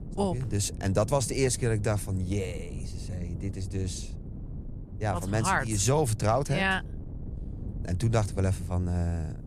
op. Je? Dus, en dat was de eerste keer dat ik dacht van, jezus, hey, dit is dus. Ja, Wat van mensen hard. die je zo vertrouwd hebben. Ja. En toen dacht ik wel even van,